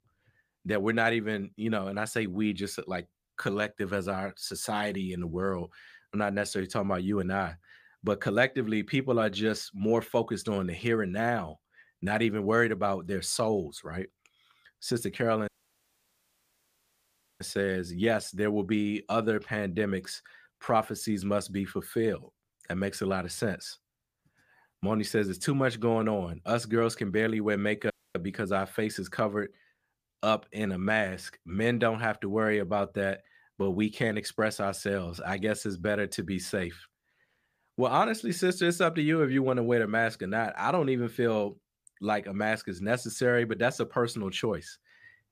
that we're not even you know and I say we just like collective as our society in the world, I'm not necessarily talking about you and I, but collectively people are just more focused on the here and now, not even worried about their souls, right. Sister Carolyn says, "Yes, there will be other pandemics. Prophecies must be fulfilled." That makes a lot of sense. Moni says, there's too much going on. Us girls can barely wear makeup because our face is covered up in a mask. Men don't have to worry about that, but we can't express ourselves. I guess it's better to be safe." Well, honestly, sister, it's up to you if you want to wear a mask or not. I don't even feel like a mask is necessary, but that's a personal choice